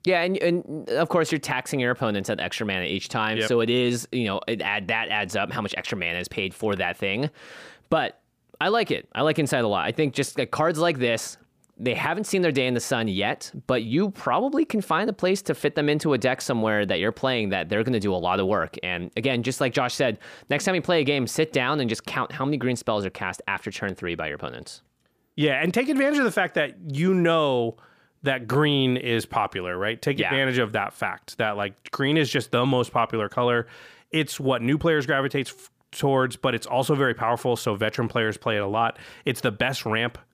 Yeah, and, and of course, you're taxing your opponents at extra mana each time. Yep. So it is, you know, it add, that adds up how much extra mana is paid for that thing. But I like it. I like Inside a lot. I think just like, cards like this. They haven't seen their day in the sun yet, but you probably can find a place to fit them into a deck somewhere that you're playing that they're gonna do a lot of work. And again, just like Josh said, next time you play a game, sit down and just count how many green spells are cast after turn three by your opponents. Yeah, and take advantage of the fact that you know that green is popular, right? Take advantage yeah. of that fact that like green is just the most popular color. It's what new players gravitate. F- Towards, but it's also very powerful, so veteran players play it a lot. It's the best ramp